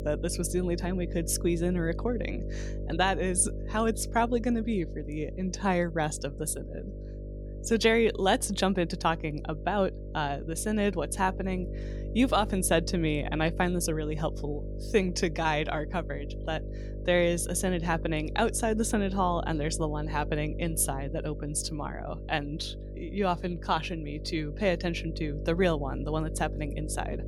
that this was the only time we could squeeze in a recording. And that is how it's probably going to be for the entire rest of the Synod. So, Jerry, let's jump into talking about uh, the Synod, what's happening. You've often said to me, and I find this a really helpful thing to guide our coverage, that there is a Senate happening outside the Senate Hall, and there's the one happening inside that opens tomorrow. And you often caution me to pay attention to the real one, the one that's happening inside.